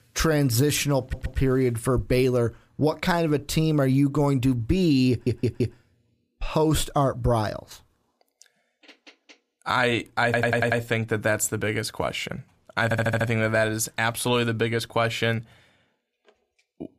transitional period for Baylor. What kind of a team are you going to be post Art Briles? I I think that that's the biggest question. I think that that is absolutely the biggest question.